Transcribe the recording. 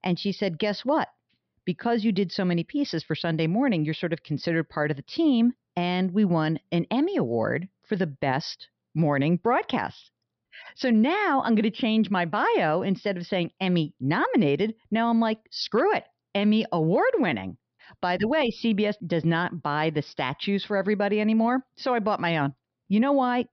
And she said, Guess what? Because you did so many pieces for Sunday Morning, you're sort of considered part of the team. And we won an Emmy Award for the best morning broadcast. So now I'm going to change my bio instead of saying Emmy nominated. Now I'm like, screw it, Emmy award winning. By the way, CBS does not buy the statues for everybody anymore. So I bought my own. You know why?